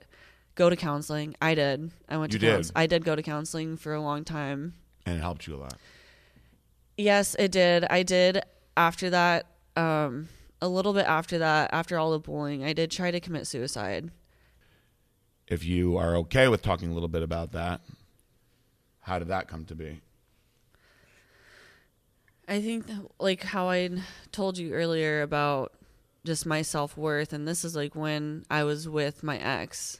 go to counseling i did i went you to counseling i did go to counseling for a long time and it helped you a lot yes it did i did after that um, a little bit after that after all the bullying i did try to commit suicide if you are okay with talking a little bit about that how did that come to be i think like how i told you earlier about just my self-worth and this is like when i was with my ex